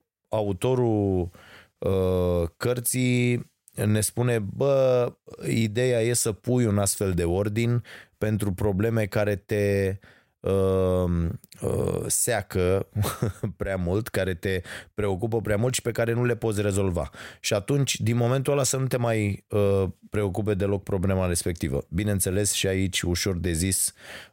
autorul cărții ne spune, bă, ideea e să pui un astfel de ordin pentru probleme care te uh, uh, seacă prea mult, care te preocupă prea mult și pe care nu le poți rezolva. Și atunci, din momentul ăla, să nu te mai uh, preocupe deloc problema respectivă. Bineînțeles, și aici, ușor de zis, uh,